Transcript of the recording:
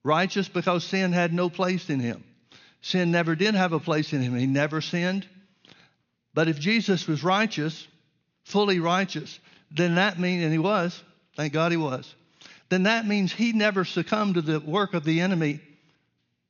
righteous because sin had no place in him. Sin never did have a place in him. He never sinned. But if Jesus was righteous, fully righteous, then that means, and he was, thank God he was, then that means he never succumbed to the work of the enemy,